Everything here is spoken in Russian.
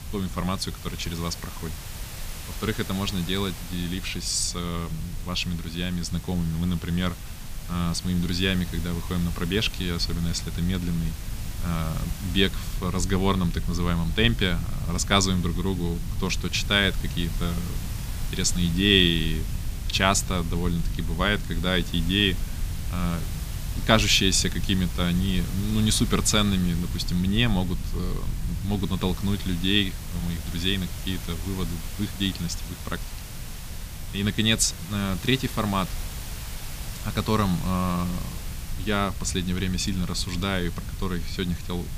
ту информацию, которая через вас проходит. Во-вторых, это можно делать, делившись с вашими друзьями, знакомыми. Мы, например, с моими друзьями, когда выходим на пробежки, особенно если это медленный бег в разговорном так называемом темпе, рассказываем друг другу, кто что читает, какие-то интересные идеи. Часто довольно таки бывает, когда эти идеи... Кажущиеся какими-то, не, ну не супер ценными, допустим, мне, могут, могут натолкнуть людей, моих друзей, на какие-то выводы в их деятельности, в их практике. И, наконец, третий формат, о котором я в последнее время сильно рассуждаю и про который сегодня хотел